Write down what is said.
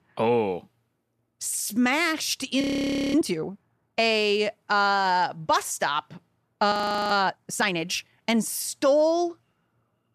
oh, smashed into a uh, bus stop uh, signage and stole